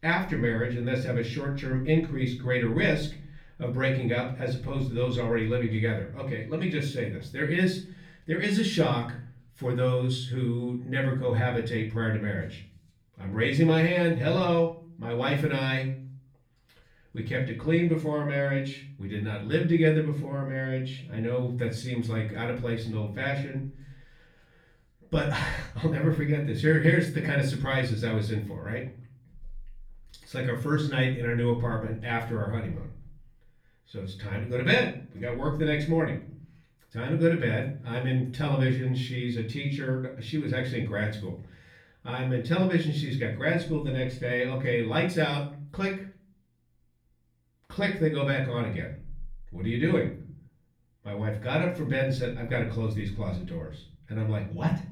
after marriage, and thus have a short-term increased greater risk of breaking up, as opposed to those already living together. Okay, let me just say this: there is, there is a shock for those who never cohabitate prior to marriage. I'm raising my hand. Hello, my wife and I. We kept it clean before our marriage. We did not live together before our marriage. I know that seems like out of place and old fashioned, but I'll never forget this. Here, here's the kind of surprises I was in for, right? It's like our first night in our new apartment after our honeymoon. So it's time to go to bed. We got work the next morning. Time to go to bed. I'm in television. She's a teacher. She was actually in grad school. I'm in television. She's got grad school the next day. Okay, lights out, click. Click, they go back on again. What are you doing? My wife got up from bed and said, I've got to close these closet doors. And I'm like, What?